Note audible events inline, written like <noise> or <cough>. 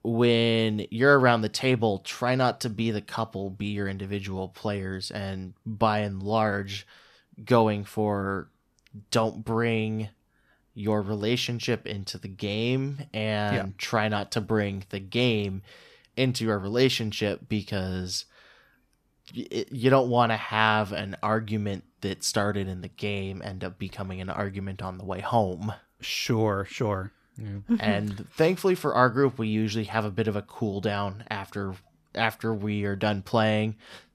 When you're around the table, try not to be the couple, be your individual players. And by and large, going for don't bring your relationship into the game and yeah. try not to bring the game into your relationship because y- you don't want to have an argument that started in the game end up becoming an argument on the way home. Sure, sure. Yeah. <laughs> and thankfully for our group we usually have a bit of a cool down after after we are done playing